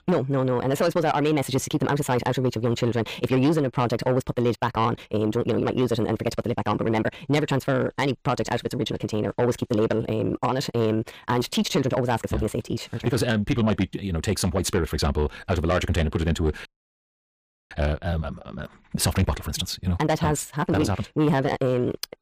No, no, no. And so I suppose our main message is to keep them out of sight, out of reach of young children. If you're using a product, always put the lid back on. Um, don't you know? You might use it and, and forget to put the lid back on. But remember, never transfer any product out of its original container. Always keep the label um, on it. Um, and teach children to always ask if something yeah. is safe to eat or drink. Because um, people. Might be you know take some white spirit, for example out of a larger container, put it into a uh, um, um, um, uh, soft drink bottle for instance, you know and that has and happened that we, has happened we have a uh, um